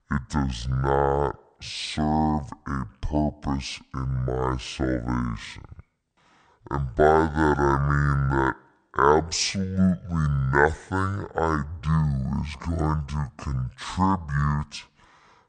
It does not serve a purpose in my salvation. And by that, I mean that absolutely nothing I do is going to contribute